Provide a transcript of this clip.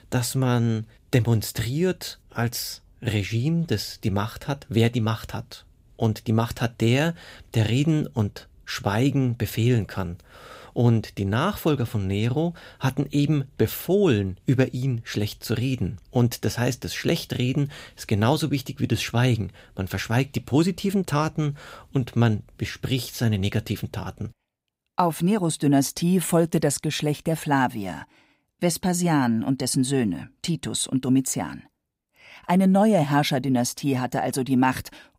dass man demonstriert als Regime, das die Macht hat, wer die Macht hat. Und die Macht hat der, der Reden und Schweigen befehlen kann. Und die Nachfolger von Nero hatten eben befohlen, über ihn schlecht zu reden. Und das heißt, das Schlechtreden ist genauso wichtig wie das Schweigen. Man verschweigt die positiven Taten und man bespricht seine negativen Taten. Auf Neros Dynastie folgte das Geschlecht der Flavia, Vespasian und dessen Söhne, Titus und Domitian. Eine neue Herrscherdynastie hatte also die Macht